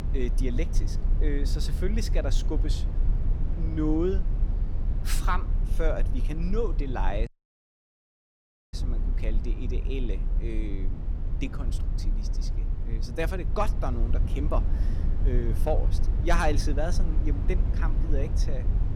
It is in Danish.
dialektisk, så selvfølgelig skal der skubbes noget frem, før at vi kan nå det lege, som man kunne kalde det ideelle, det konstruktivistiske, så derfor er det godt at der er nogen, der kæmper forrest jeg har altid været sådan, jamen den kamp gider jeg ikke tage,